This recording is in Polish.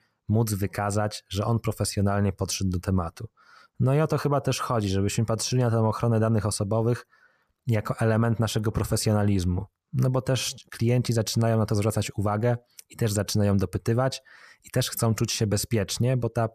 móc wykazać, że on profesjonalnie podszedł do tematu. No i o to chyba też chodzi, żebyśmy patrzyli na tę ochronę danych osobowych jako element naszego profesjonalizmu, no bo też klienci zaczynają na to zwracać uwagę i też zaczynają dopytywać i też chcą czuć się bezpiecznie, bo ta